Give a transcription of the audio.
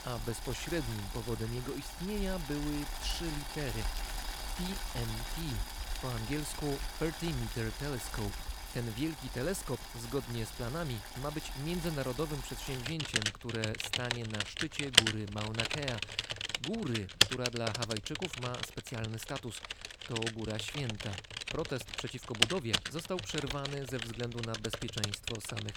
a bezpośrednim powodem jego istnienia były trzy litery TMT, po angielsku 30 Meter Telescope. Ten wielki teleskop, zgodnie z planami, ma być międzynarodowym przedsięwzięciem, które stanie na szczycie góry Mauna Kea, góry, która dla Hawajczyków ma specjalny status, to góra święta. Protest przeciwko budowie został przerwany ze względu na bezpieczeństwo